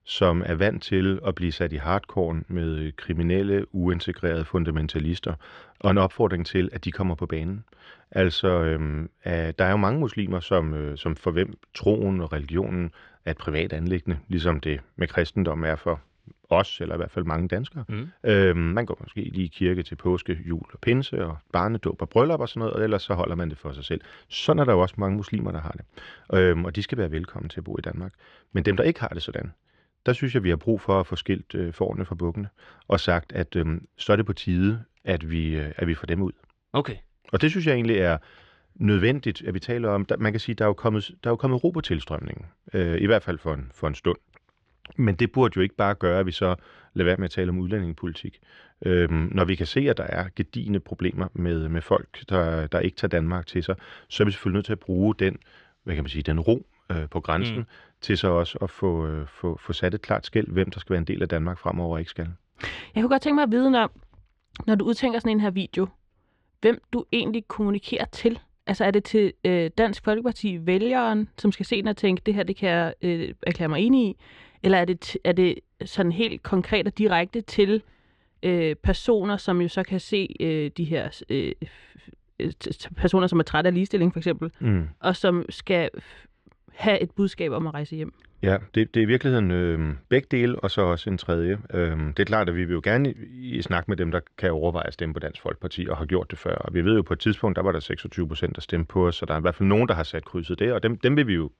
som er vant til at blive sat i hardcore med kriminelle, uintegrerede fundamentalister, og en opfordring til at de kommer på banen. Altså øh, der er jo mange muslimer som øh, som hvem troen og religionen er et privat anlæggende, ligesom det med kristendommen er for os, eller i hvert fald mange danskere. Mm. Øhm, man går måske lige i kirke til påske, jul og pinse, og barnedåb og bryllup og sådan noget, og ellers så holder man det for sig selv. Sådan er der jo også mange muslimer, der har det. Øhm, og de skal være velkommen til at bo i Danmark. Men dem, der ikke har det sådan, der synes jeg, vi har brug for at få skilt øh, for fra bukkene og sagt, at øhm, så er det på tide, at vi, øh, at vi får dem ud. Okay. Og det synes jeg egentlig er nødvendigt, at vi taler om. Der, man kan sige, at der, der er jo kommet ro på tilstrømningen. Øh, I hvert fald for en, for en stund. Men det burde jo ikke bare gøre, at vi så lader være med at tale om udenlandspolitik. Øhm, når vi kan se, at der er gedigende problemer med med folk, der, der ikke tager Danmark til sig, så er vi selvfølgelig nødt til at bruge den, hvad kan man sige, den ro på grænsen mm. til så også at få, få, få sat et klart skæld, hvem der skal være en del af Danmark fremover og ikke skal. Jeg kunne godt tænke mig at vide, når, når du udtænker sådan en her video, hvem du egentlig kommunikerer til. Altså er det til øh, Dansk Folkeparti-vælgeren, som skal se den og tænke, det her, det kan jeg øh, erklære mig ind i? Eller er det, t- er det sådan helt konkret og direkte til øh, personer, som jo så kan se øh, de her øh, f- personer, som er trætte af ligestilling for eksempel, mm. og som skal f- have et budskab om at rejse hjem? Ja, det, det er virkeligheden en øh, begge dele, og så også en tredje. Øh, det er klart, at vi vil jo gerne i, i snak med dem, der kan overveje at stemme på Dansk Folkeparti og har gjort det før. Og vi ved jo at på et tidspunkt, der var der 26 procent, der stemte på os, så der er i hvert fald nogen, der har sat krydset det. og dem, dem vil vi jo